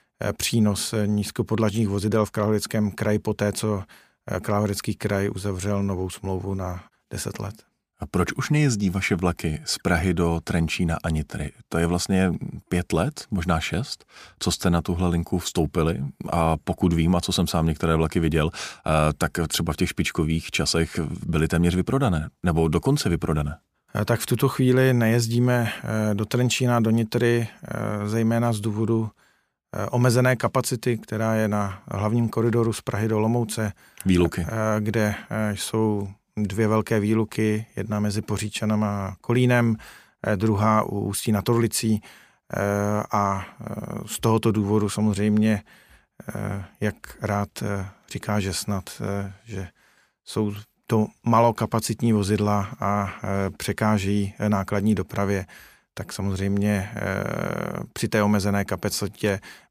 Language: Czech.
přínos nízkopodlažních vozidel v Kralovickém kraji po té, co Kralovický kraj uzavřel novou smlouvu na 10 let. A proč už nejezdí vaše vlaky z Prahy do Trenčína a Nitry? To je vlastně pět let, možná šest, co jste na tuhle linku vstoupili. A pokud vím, a co jsem sám některé vlaky viděl, tak třeba v těch špičkových časech byly téměř vyprodané, nebo dokonce vyprodané tak v tuto chvíli nejezdíme do Trenčína, do Nitry, zejména z důvodu omezené kapacity, která je na hlavním koridoru z Prahy do Lomouce, výluky. kde jsou dvě velké výluky, jedna mezi Poříčanem a Kolínem, druhá u Ústí na Torlicí a z tohoto důvodu samozřejmě, jak rád říká, že snad, že jsou to kapacitní vozidla a e, překáží nákladní dopravě, tak samozřejmě e, při té omezené kapacitě